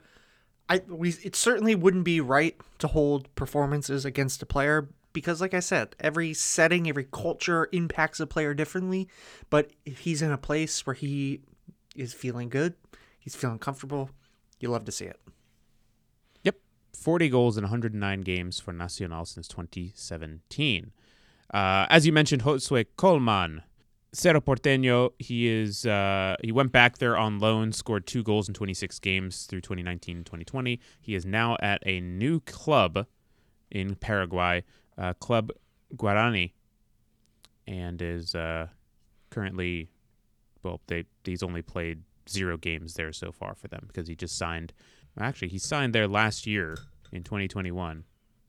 I we, it certainly wouldn't be right to hold performances against a player because like I said, every setting, every culture impacts a player differently, but if he's in a place where he is feeling good, he's feeling comfortable, you love to see it. Yep, 40 goals in 109 games for Nacional since 2017. Uh, as you mentioned, Josue Colman, Cerro Porteño, he, uh, he went back there on loan, scored two goals in 26 games through 2019 and 2020. He is now at a new club in Paraguay, uh, Club Guarani, and is uh, currently, well, they he's only played zero games there so far for them because he just signed. Well, actually, he signed there last year in 2021.